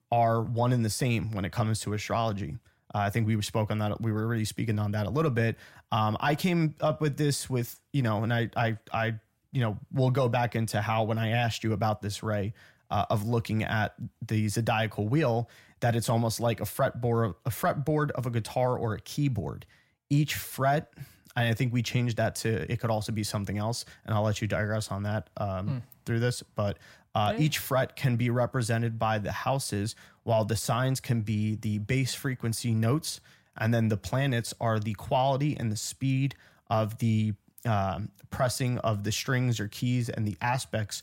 are one and the same when it comes to astrology uh, I think we spoke on that. We were already speaking on that a little bit. Um, I came up with this with you know, and I, I, I, you know, we'll go back into how when I asked you about this ray uh, of looking at the zodiacal wheel that it's almost like a fretboard, a fretboard of a guitar or a keyboard. Each fret, and I think we changed that to it could also be something else, and I'll let you digress on that um, mm. through this, but. Uh, yeah. Each fret can be represented by the houses, while the signs can be the bass frequency notes. And then the planets are the quality and the speed of the um, pressing of the strings or keys. And the aspects